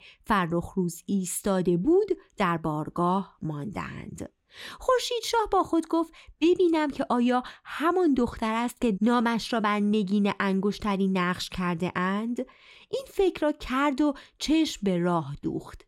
فرخروز ایستاده بود در بارگاه ماندند. خوشید شاه با خود گفت ببینم که آیا همون دختر است که نامش را بر نگینه انگشتری نقش کرده اند این فکر را کرد و چشم به راه دوخت